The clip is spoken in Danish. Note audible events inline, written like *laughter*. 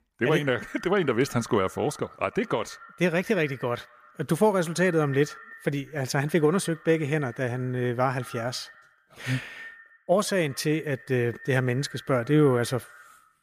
det var, ja, en, *laughs* det var en, der vidste, at han skulle være forsker. Ah, det er godt. Det er rigtig, rigtig godt. Du får resultatet om lidt, fordi altså, han fik undersøgt begge hænder, da han øh, var 70. Okay. Årsagen til, at øh, det her menneske spørger, det er jo altså, f-